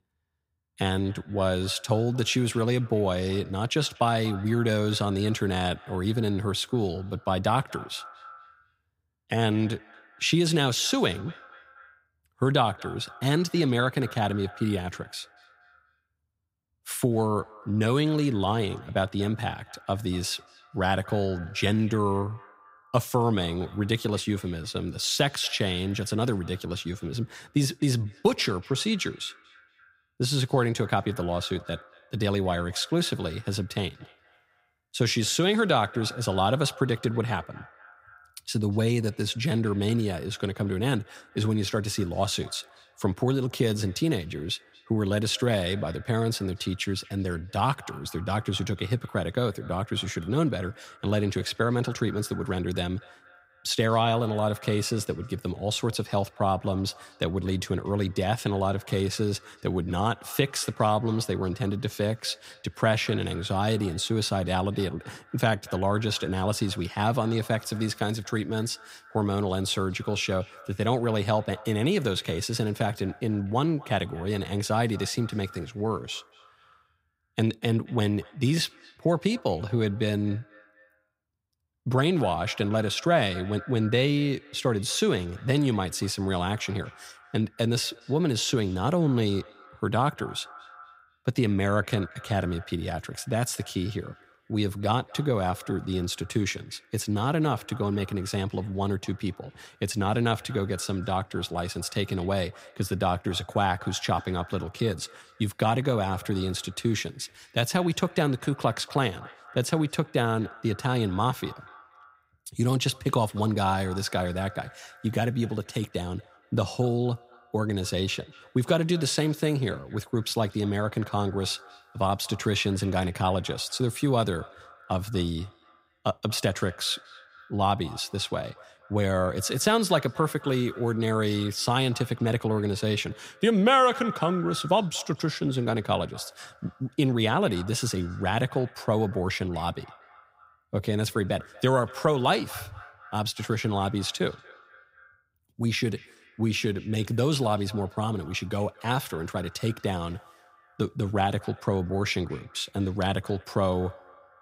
and was told that she was really a boy not just by weirdos on the internet or even in her school but by doctors and she is now suing her doctors and the American Academy of Pediatrics for knowingly lying about the impact of these radical gender affirming ridiculous euphemism the sex change that's another ridiculous euphemism these these butcher procedures this is according to a copy of the lawsuit that the daily wire exclusively has obtained so she's suing her doctors as a lot of us predicted would happen so the way that this gender mania is going to come to an end is when you start to see lawsuits from poor little kids and teenagers who were led astray by their parents and their teachers and their doctors, their doctors who took a Hippocratic oath, their doctors who should have known better, and led into experimental treatments that would render them sterile in a lot of cases that would give them all sorts of health problems that would lead to an early death in a lot of cases that would not fix the problems they were intended to fix depression and anxiety and suicidality in fact the largest analyses we have on the effects of these kinds of treatments hormonal and surgical show that they don't really help in any of those cases and in fact in in one category in anxiety they seem to make things worse and and when these poor people who had been Brainwashed and led astray when, when they started suing, then you might see some real action here. And, and this woman is suing not only her doctors, but the American Academy of Pediatrics. That's the key here. We have got to go after the institutions. It's not enough to go and make an example of one or two people. It's not enough to go get some doctor's license taken away because the doctor's a quack who's chopping up little kids. You've got to go after the institutions. That's how we took down the Ku Klux Klan. That's how we took down the Italian mafia. You don't just pick off one guy or this guy or that guy. You've got to be able to take down the whole organization. We've got to do the same thing here with groups like the American Congress of Obstetricians and Gynecologists. So there are a few other of the obstetrics lobbies this way, where it's, it sounds like a perfectly ordinary scientific medical organization. The American Congress of Obstetricians and Gynecologists. In reality, this is a radical pro abortion lobby. Okay, and that's very bad. There are pro-life obstetrician lobbies too. We should we should make those lobbies more prominent. We should go after and try to take down the, the radical pro-abortion groups and the radical